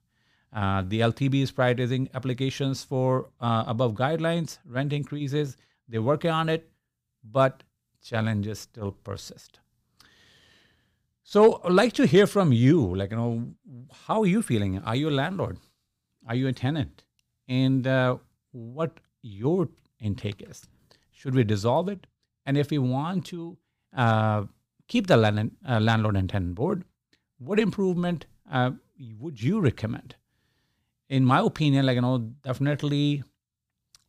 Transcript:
Uh, the LTB is prioritizing applications for uh, above guidelines rent increases. They're working on it, but challenges still persist. So, I'd like to hear from you. Like, you know, how are you feeling? Are you a landlord? Are you a tenant, and uh, what your intake is? Should we dissolve it? And if we want to uh, keep the land, uh, landlord and tenant board, what improvement uh, would you recommend? In my opinion, like you know, definitely uh,